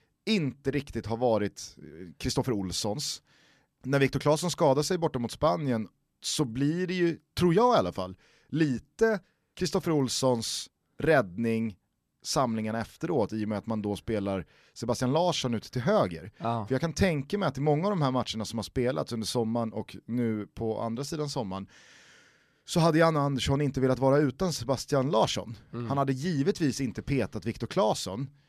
inte riktigt har varit Kristoffer Olssons. När Viktor Klasson skadar sig bortom mot Spanien så blir det ju, tror jag i alla fall, lite Kristoffer Olssons räddning Samlingen efteråt i och med att man då spelar Sebastian Larsson ute till höger. Ah. För Jag kan tänka mig att i många av de här matcherna som har spelats under sommaren och nu på andra sidan sommaren så hade Janne Andersson inte velat vara utan Sebastian Larsson. Mm. Han hade givetvis inte petat Viktor Claesson